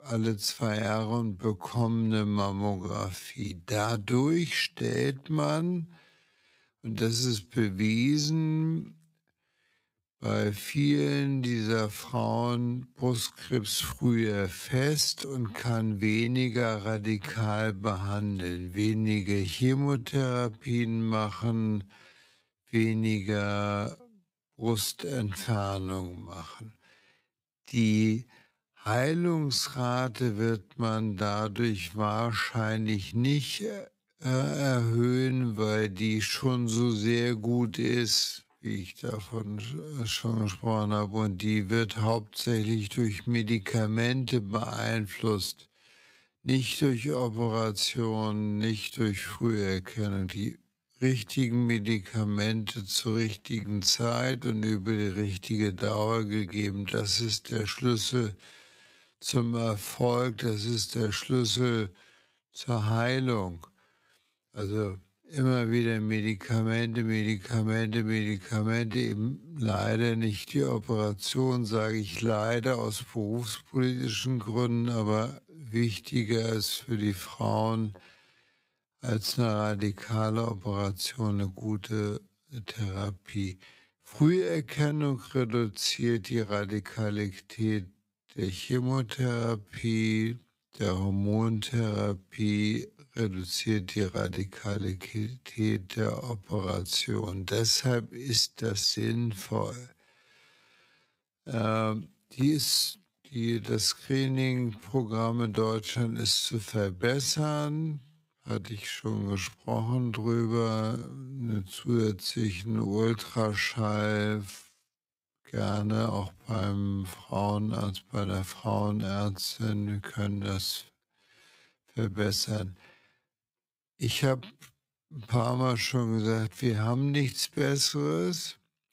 alle zwei Jahre und bekommen eine Mammographie. Dadurch stellt man, und das ist bewiesen, bei vielen dieser Frauen Brustkrebs früher fest und kann weniger radikal behandeln, weniger Chemotherapien machen, weniger. Brustentfernung machen. Die Heilungsrate wird man dadurch wahrscheinlich nicht äh, erhöhen, weil die schon so sehr gut ist, wie ich davon schon gesprochen habe, und die wird hauptsächlich durch Medikamente beeinflusst. Nicht durch Operationen, nicht durch Früherkennung. Die richtigen Medikamente zur richtigen Zeit und über die richtige Dauer gegeben, das ist der Schlüssel zum Erfolg, das ist der Schlüssel zur Heilung. Also immer wieder Medikamente, Medikamente, Medikamente, eben leider nicht die Operation, sage ich leider aus berufspolitischen Gründen, aber wichtiger ist für die Frauen, als eine radikale Operation eine gute Therapie. Früherkennung reduziert die Radikalität der Chemotherapie, der Hormontherapie reduziert die Radikalität der Operation. Deshalb ist das sinnvoll. Äh, dies, die, das Screening-Programm in Deutschland ist zu verbessern. Hatte ich schon gesprochen drüber. Eine zusätzlichen Ultraschall, gerne auch beim Frauenarzt, bei der Frauenärztin, wir können das verbessern. Ich habe ein paar Mal schon gesagt, wir haben nichts Besseres